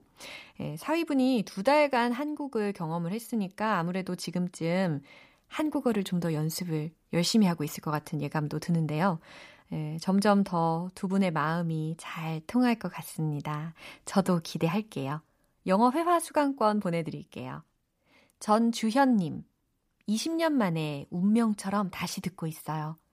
예, 사위분이 두 달간 한국을 경험을 했으니까 아무래도 지금쯤 한국어를 좀더 연습을 열심히 하고 있을 것 같은 예감도 드는데요. 네, 점점 더두 분의 마음이 잘 통할 것 같습니다. 저도 기대할게요. 영어 회화 수강권 보내 드릴게요. 전 주현 님. 20년 만에 운명처럼 다시 듣고 있어요.